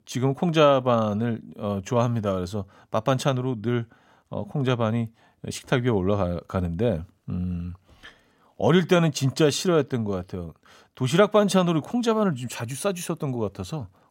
지금 콩자반을 어, 좋아합니다. 그래서 밥반찬으로 늘 어, 콩자반이 식탁 위에 올라가는데 음, 어릴 때는 진짜 싫어했던 것 같아요. 도시락 반찬으로 콩자반을 좀 자주 싸 주셨던 것 같아서